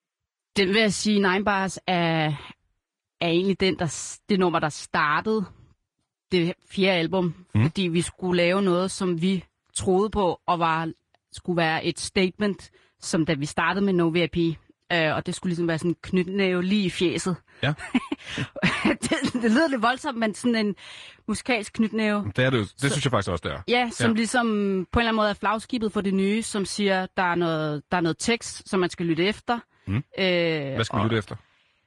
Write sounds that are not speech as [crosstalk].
Den vil jeg sige, Nine Bars, er, er egentlig den, der, det nummer, der startede det fjerde album. Mm. Fordi vi skulle lave noget, som vi troede på, og var, skulle være et statement, som da vi startede med NoVIP, VIP, øh, og det skulle ligesom være sådan en knytnæve lige i fjeset. Ja. [laughs] det, det, lyder lidt voldsomt, men sådan en musikalsk knytnæve. Det, er det, jo, det Så, synes jeg faktisk også, det er. Yeah, som ja, som ligesom på en eller anden måde er flagskibet for det nye, som siger, der er noget, der er noget tekst, som man skal lytte efter. Mm. Øh, Hvad skal man lytte efter?